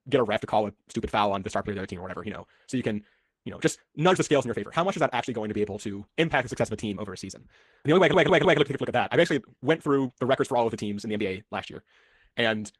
get a ref to call a Stupid foul on the star player of the other team, or whatever, you know. So you can, you know, just nudge the scales in your favor. How much is that actually going to be able to impact the success of a team over a season? And the only way I could look to a look at that, I basically went through the records for all of the teams in the NBA last year and